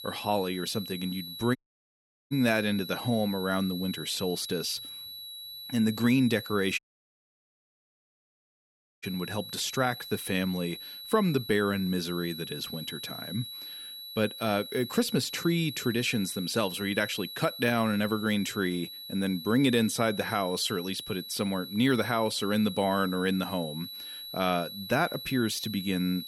or holly or something and you'd bring that into the home around the winter solstice and the green decoration would help distract the family from the barren misery that is wintertime. But uh, Christmas tree traditions themselves, where you'd actually cut down an evergreen tree and then bring it inside the house, or at least put it somewhere near the house or in the barn or in the home, uh, that appears to begin